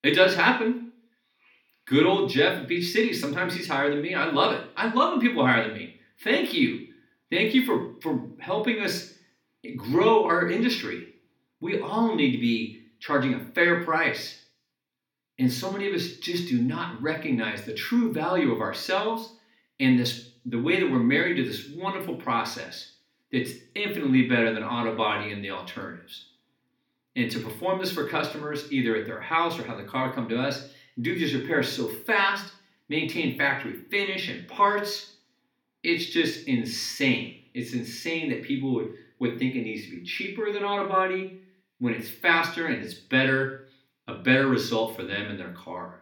it does happen good old jeff at beach city sometimes he's higher than me i love it i love when people are higher than me thank you thank you for, for helping us grow our industry we all need to be charging a fair price and so many of us just do not recognize the true value of ourselves and this the way that we're married to this wonderful process that's infinitely better than Autobody and the alternatives. And to perform this for customers either at their house or have the car come to us, and do these repairs so fast, maintain factory finish and parts, it's just insane. It's insane that people would, would think it needs to be cheaper than Autobody when it's faster and it's better, a better result for them and their car.